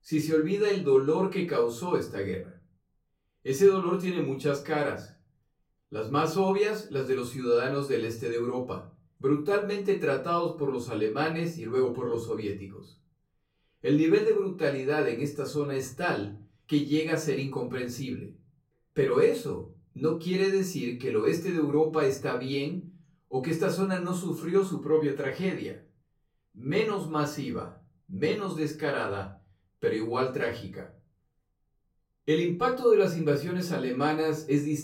si se olvida el dolor que causó esta guerra. Ese dolor tiene muchas caras, las más obvias las de los ciudadanos del este de Europa, brutalmente tratados por los alemanes y luego por los soviéticos. El nivel de brutalidad en esta zona es tal que llega a ser incomprensible. Pero eso no quiere decir que el oeste de Europa está bien o que esta zona no sufrió su propia tragedia. Menos masiva, menos descarada, pero igual trágica. El impacto de las invasiones alemanas es